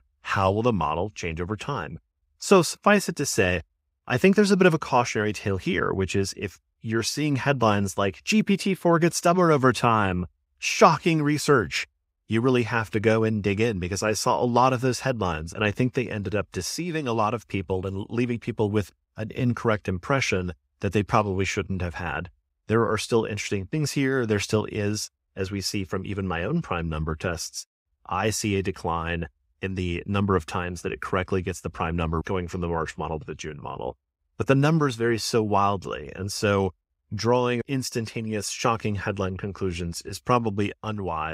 how will the model change over time so suffice it to say i think there's a bit of a cautionary tale here which is if you're seeing headlines like gpt-4 gets stubborn over time Shocking research. You really have to go and dig in because I saw a lot of those headlines and I think they ended up deceiving a lot of people and leaving people with an incorrect impression that they probably shouldn't have had. There are still interesting things here. There still is, as we see from even my own prime number tests, I see a decline in the number of times that it correctly gets the prime number going from the March model to the June model. But the numbers vary so wildly. And so drawing instantaneous shocking headline conclusions is probably